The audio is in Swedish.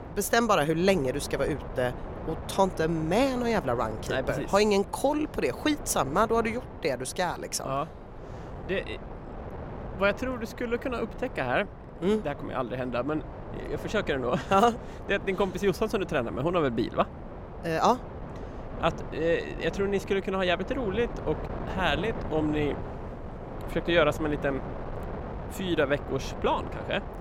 bestäm bara hur länge du ska vara ute och ta inte med någon jävla runkeeper. Ha ingen koll på det, skit samma, då har du gjort det du ska liksom. Ja. Det, vad jag tror du skulle kunna upptäcka här, mm. det här kommer ju aldrig hända, men jag försöker ändå. Ja. Det är att din kompis Jussan som du tränar med, hon har väl bil va? Ja. Att eh, jag tror ni skulle kunna ha jävligt roligt och härligt om ni försökte göra som en liten fyra veckors plan kanske.